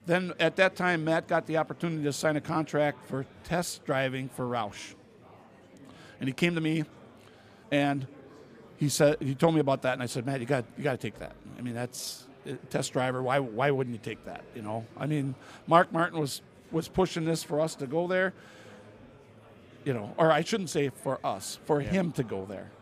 then at that time matt got the opportunity to sign a contract for test driving for rausch and he came to me and he said he told me about that and i said matt you got you got to take that i mean that's it, test driver why, why wouldn't you take that you know i mean mark martin was was pushing this for us to go there you know or I shouldn't say for us for yeah. him to go there